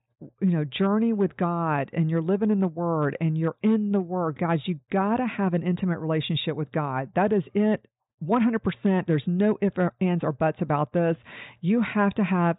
you know, journey with God and you're living in the word and you're in the word. Guys, you got to have an intimate relationship with God. That is it. 100%. There's no ifs or ands or buts about this. You have to have